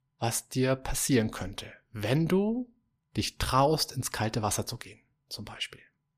was dir passieren könnte, wenn du dich traust, ins kalte Wasser zu gehen? Zum Beispiel.